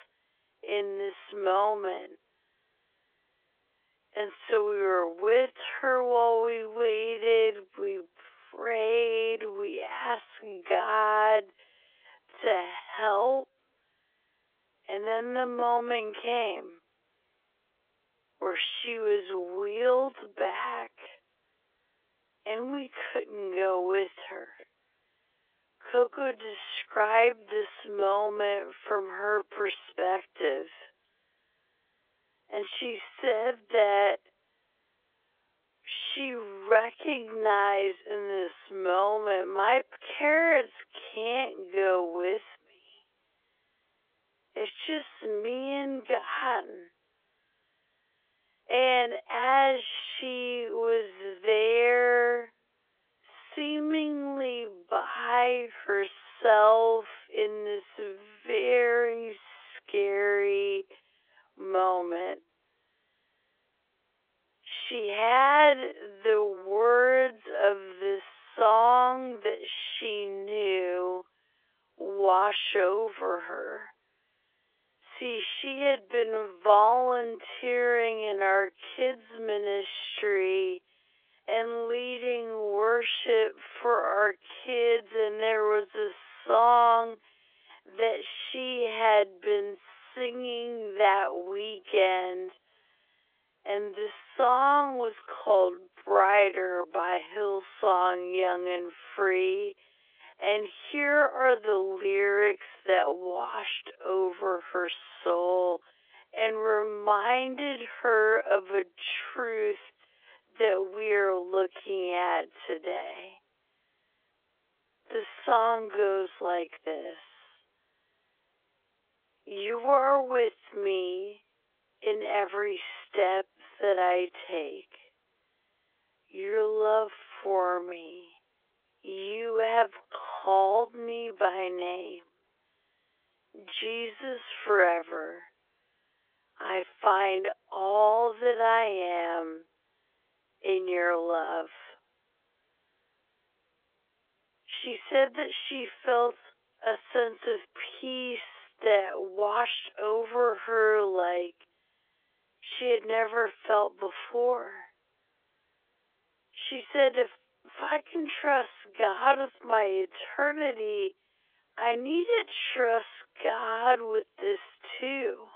in this moment and so we were with her while we waited we prayed we asked god to help and then the moment came where she was wheeled back and we couldn't go with her coco described this moment from her perspective and she said that she recognized in this moment my parents can't go with me it's just me and god and as she was there, seemingly by herself in this very scary moment, she had the words of this song that she knew wash over her. See, she had been volunteering in our kids' ministry and leading worship for our kids. And there was a song that she had been singing that weekend. And the song was called Brighter by Hillsong Young and Free. And here are the lyrics that washed over her soul. And reminded her of a truth that we are looking at today. The song goes like this You are with me in every step that I take. Your love for me, you have called me by name, Jesus forever. I find all that I am in your love. She said that she felt a sense of peace that washed over her like she had never felt before. She said, If, if I can trust God with my eternity, I need to trust God with this too.